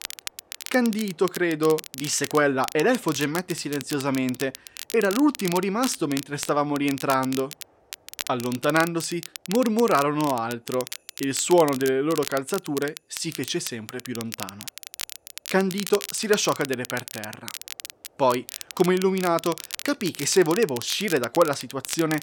Candito, credo, disse quella ed Elfo gemmette silenziosamente. Era l'ultimo rimasto mentre stavamo rientrando. Allontanandosi, mormorarono altro e il suono delle loro calzature si fece sempre più lontano. Candito si lasciò cadere per terra. Poi, come illuminato, capì che se voleva uscire da quella situazione